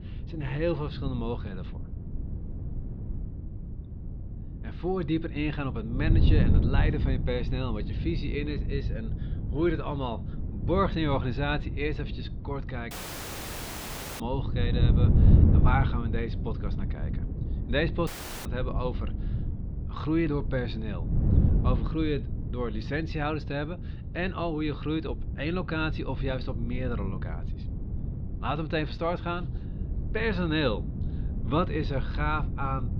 zijn heel veel verschillende mogelijkheden voor. En voor we dieper ingaan op het managen en het leiden van je personeel en wat je visie in is, is en hoe je dat allemaal borgt in je organisatie, eerst eventjes kort kijken mogelijkheden hebben en waar gaan we in deze podcast naar kijken. In deze podcast gaan we het hebben over groeien door personeel, over groeien door licentiehouders te hebben en al hoe je groeit op één locatie of juist op meerdere locaties. Laten we meteen van start gaan. Personeel. Wat is er gaaf aan